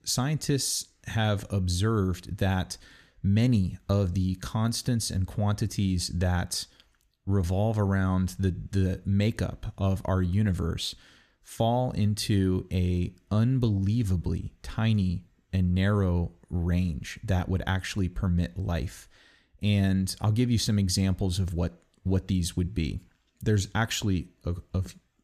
scientists have observed that many of the constants and quantities that revolve around the, the makeup of our universe fall into a unbelievably tiny and narrow range that would actually permit life. And I'll give you some examples of what, what these would be. There's actually a, a few